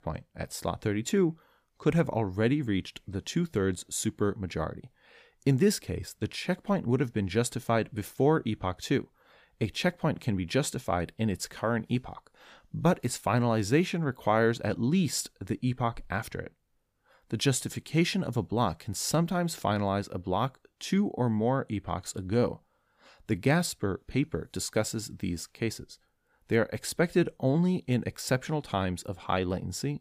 at slot 32 could have already reached the two thirds supermajority. In this case, the checkpoint would have been justified before epoch 2. A checkpoint can be justified in its current epoch, but its finalization requires at least the epoch after it. The justification of a block can sometimes finalize a block two or more epochs ago. The Gasper paper discusses these cases. They are expected only in exceptional times of high latency,